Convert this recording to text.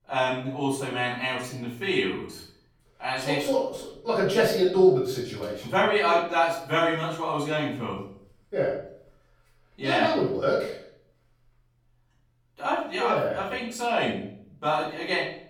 um, also man out in the field. As if, of, sort of, sort of like a Jesse and Norman situation. Very, uh, that's very much what I was going for. Yeah. Yeah, yeah that would work. I've, yeah, yeah. I've, I think so. But again,